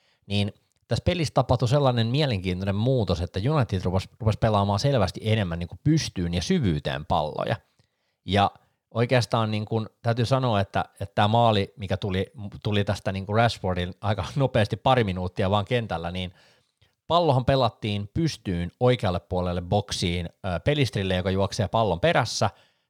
niin tässä pelissä tapahtui sellainen mielenkiintoinen muutos, että United rupesi, pelaamaan selvästi enemmän niin pystyyn ja syvyyteen palloja. Ja Oikeastaan niin kuin, täytyy sanoa, että, että tämä maali, mikä tuli, tuli tästä niin kuin Rashfordin aika nopeasti pari minuuttia vaan kentällä, niin pallohan pelattiin pystyyn oikealle puolelle boksiin pelistrille, joka juoksee pallon perässä.